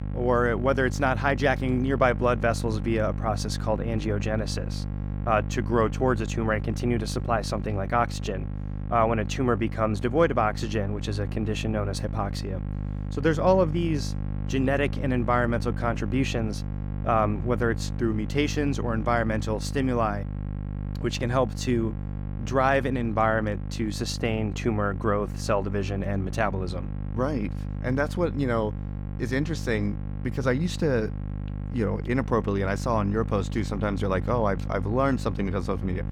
Or whether it's not hijacking nearby blood vessels via a process called angiogenesis uh, to grow towards a tumor and continue to supply something like oxygen uh, when a tumor becomes devoid of oxygen, which is a condition known as hypoxia. So there's all of these genetic and environmental contributions, um, whether it's through mutations or environmental stimuli, which can help to drive an environment to sustain tumor growth, cell division and metabolism. Right. And that's what, you know, is interesting because I used to, you know, inappropriately, and I saw on your post too, sometimes you're like, oh, I've, I've learned something because of social media,